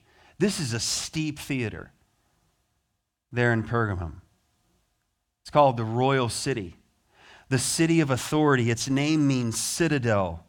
This is a steep theater there in Pergamum. Called the Royal City, the City of Authority. Its name means citadel